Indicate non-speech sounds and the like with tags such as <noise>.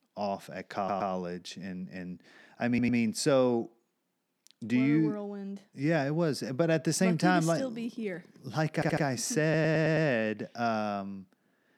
off at college, and and I mean so. Do World you whirlwind? Yeah, it was. But at the same Lucky time, like still be here. Like I <laughs> said, um,